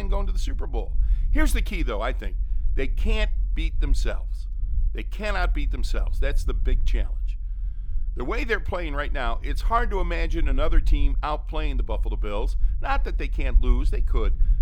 and going to the Super Bowl? Here's the key, though, I think they can't beat themselves. They cannot beat themselves. That's the big challenge. The way they're playing right now, it's hard to imagine another team outplaying the Buffalo Bills. Not that they can't lose, they could.